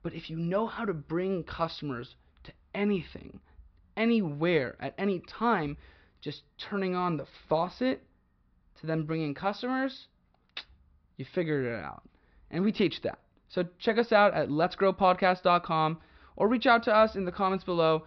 But if you know how to bring customers to anything, Anywhere at any time, just turning on the faucet to then bring in customers, you figured it out. And we teach that. So check us out at let'sgrowpodcast.com or reach out to us in the comments below,